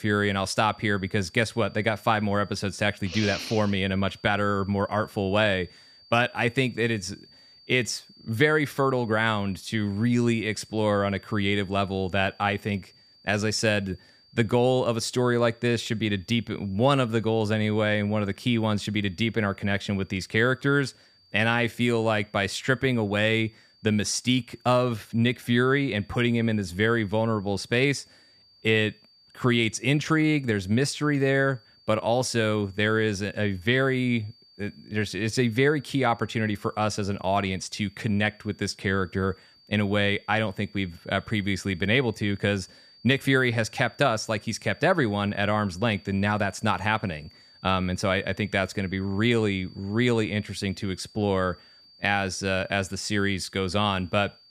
And I'll stop here because guess what? They got five more episodes to actually do that for me in a much better, more artful way. But I think that it's it's very fertile ground to really explore on a creative level that I think, as I said, the goal of a story like this should be to deepen one of the goals anyway, and one of the key ones should be to deepen our connection with these characters. And I feel like by stripping away the mystique of Nick Fury and putting him in this very vulnerable space—it creates intrigue. There's mystery there, but also there is a very, there's it's a very key opportunity for us as an audience to connect with this character in a way I don't think we've previously been able to because Nick Fury has kept us like he's kept everyone at arm's length, and now that's not happening. Um, and so I, I think that's going to be really, really interesting to explore as uh, as the series goes on but